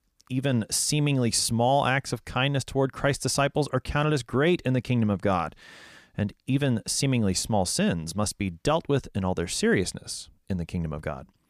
Even seemingly small acts of kindness toward Christ's disciples are counted as great in the kingdom of God, and even seemingly small sins must be dealt with in all their seriousness in the kingdom of God.